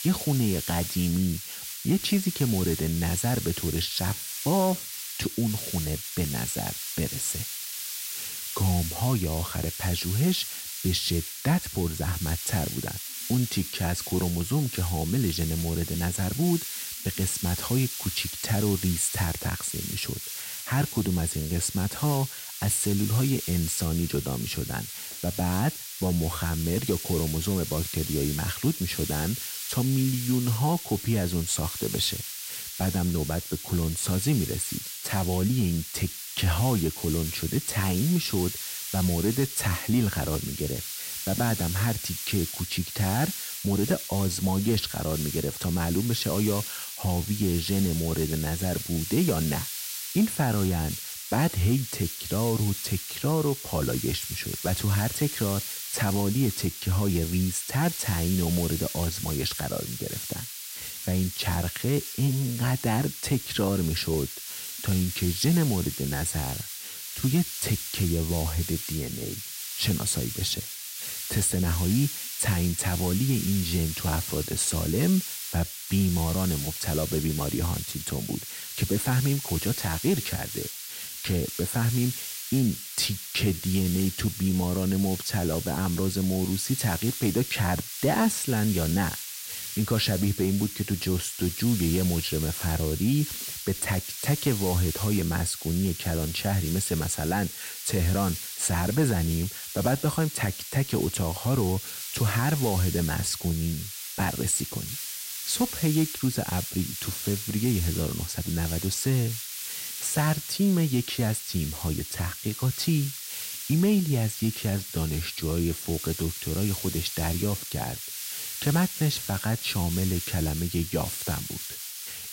یه خونه قدیمی یه چیزی که مورد نظر به طور شفاف تو اون خونه به نظر برسه گام های آخر پژوهش به شدت پرزحمت تر بودن اون تیکه از کروموزوم که حامل ژن مورد نظر بود به قسمت های کوچکتر و ریزتر تقسیم می شد. هر کدوم از این قسمت ها از سلول های انسانی جدا می و بعد با مخمر یا کروموزوم باکتریایی مخلوط می شدن تا میلیون ها کپی از اون ساخته بشه. بعدم نوبت به کلون سازی می رسید. توالی این تک که های کلون شده تعیین می شد و مورد تحلیل قرار می گرفت و بعدم هر تیکه کوچیکتر مورد آزمایش قرار می گرفت تا معلوم بشه آیا حاوی ژن مورد نظر بوده یا نه این فرایند بعد هی تکرار و تکرار و پالایش می شد و تو هر تکرار توالی تکه های ریزتر تعیین و مورد آزمایش قرار می گرفتند. و این چرخه انقدر تکرار میشد تا اینکه ژن مورد نظر توی تکه واحد دی ای شناسایی بشه تست نهایی تعیین توالی این ژن تو افراد سالم و بیماران مبتلا به بیماری هانتینگتون بود که بفهمیم کجا تغییر کرده که بفهمیم این تکه دی این ای تو بیماران مبتلا به امراض موروسی تغییر پیدا کرده اصلا یا نه این کار شبیه به این بود که تو جستجوی یه مجرم فراری به تک تک واحد های مسکونی کلان شهری مثل مثلا تهران سر بزنیم و بعد بخوایم تک تک اتاق ها رو تو هر واحد مسکونی بررسی کنیم صبح یک روز ابری تو فوریه 1993 سر تیم یکی از تیم های تحقیقاتی ایمیلی از یکی از دانشجوهای فوق دکترای خودش دریافت کرد که متنش فقط شامل کلمه یافتن بود